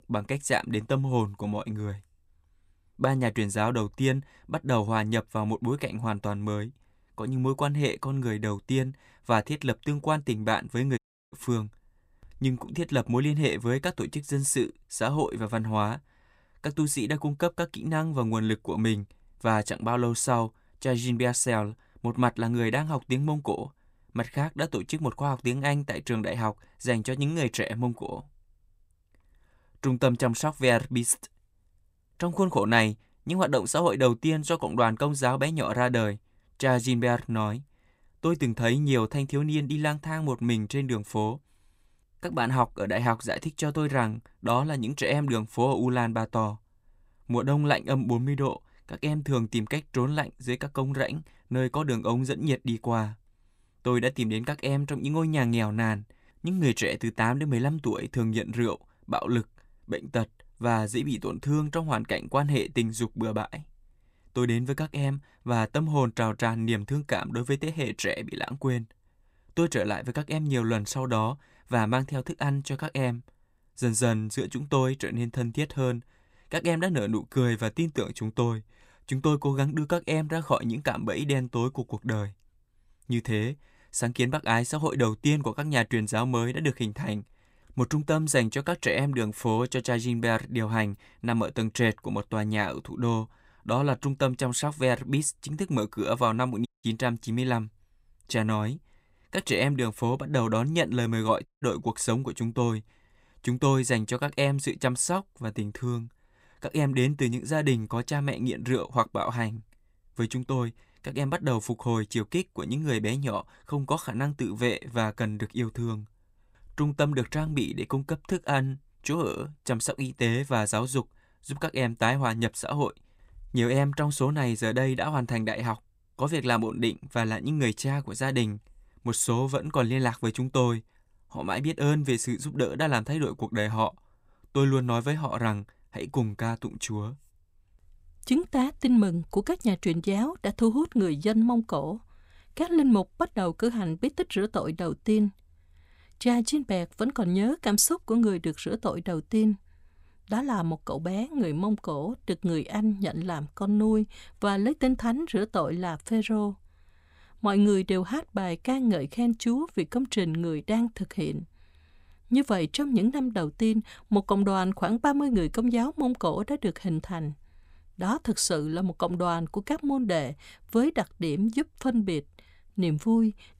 bằng cách chạm đến tâm hồn của mọi người. Ba nhà truyền giáo đầu tiên bắt đầu hòa nhập vào một bối cảnh hoàn toàn mới có những mối quan hệ con người đầu tiên và thiết lập tương quan tình bạn với người địa phương, nhưng cũng thiết lập mối liên hệ với các tổ chức dân sự, xã hội và văn hóa. Các tu sĩ đã cung cấp các kỹ năng và nguồn lực của mình, và chẳng bao lâu sau, cha Jean một mặt là người đang học tiếng Mông Cổ, mặt khác đã tổ chức một khoa học tiếng Anh tại trường đại học dành cho những người trẻ Mông Cổ. Trung tâm chăm sóc VRBIST. Trong khuôn khổ này, những hoạt động xã hội đầu tiên do Cộng đoàn Công giáo bé nhỏ ra đời Cha Jinbert nói, tôi từng thấy nhiều thanh thiếu niên đi lang thang một mình trên đường phố. Các bạn học ở đại học giải thích cho tôi rằng đó là những trẻ em đường phố ở Ulan Bator Mùa đông lạnh âm 40 độ, các em thường tìm cách trốn lạnh dưới các công rãnh nơi có đường ống dẫn nhiệt đi qua. Tôi đã tìm đến các em trong những ngôi nhà nghèo nàn, những người trẻ từ 8 đến 15 tuổi thường nghiện rượu, bạo lực, bệnh tật và dễ bị tổn thương trong hoàn cảnh quan hệ tình dục bừa bãi. Tôi đến với các em và tâm hồn trào tràn niềm thương cảm đối với thế hệ trẻ bị lãng quên. Tôi trở lại với các em nhiều lần sau đó và mang theo thức ăn cho các em. Dần dần giữa chúng tôi trở nên thân thiết hơn. Các em đã nở nụ cười và tin tưởng chúng tôi. Chúng tôi cố gắng đưa các em ra khỏi những cảm bẫy đen tối của cuộc đời. Như thế, sáng kiến bác ái xã hội đầu tiên của các nhà truyền giáo mới đã được hình thành. Một trung tâm dành cho các trẻ em đường phố cho cha điều hành nằm ở tầng trệt của một tòa nhà ở thủ đô đó là trung tâm chăm sóc Verbis chính thức mở cửa vào năm 1995. Cha nói, các trẻ em đường phố bắt đầu đón nhận lời mời gọi thay đổi cuộc sống của chúng tôi. Chúng tôi dành cho các em sự chăm sóc và tình thương. Các em đến từ những gia đình có cha mẹ nghiện rượu hoặc bạo hành. Với chúng tôi, các em bắt đầu phục hồi chiều kích của những người bé nhỏ không có khả năng tự vệ và cần được yêu thương. Trung tâm được trang bị để cung cấp thức ăn, chỗ ở, chăm sóc y tế và giáo dục, giúp các em tái hòa nhập xã hội, nhiều em trong số này giờ đây đã hoàn thành đại học, có việc làm ổn định và là những người cha của gia đình. Một số vẫn còn liên lạc với chúng tôi. Họ mãi biết ơn về sự giúp đỡ đã làm thay đổi cuộc đời họ. Tôi luôn nói với họ rằng hãy cùng ca tụng Chúa. Chứng tá tin mừng của các nhà truyền giáo đã thu hút người dân Mông Cổ. Các linh mục bắt đầu cử hành bí tích rửa tội đầu tiên. Cha Jean Bạc vẫn còn nhớ cảm xúc của người được rửa tội đầu tiên. Đó là một cậu bé người Mông Cổ được người anh nhận làm con nuôi và lấy tên Thánh rửa tội là Phaero. Mọi người đều hát bài ca ngợi khen Chúa vì công trình người đang thực hiện. Như vậy trong những năm đầu tiên, một cộng đoàn khoảng 30 người Công giáo Mông Cổ đã được hình thành. Đó thực sự là một cộng đoàn của các môn đệ với đặc điểm giúp phân biệt niềm vui,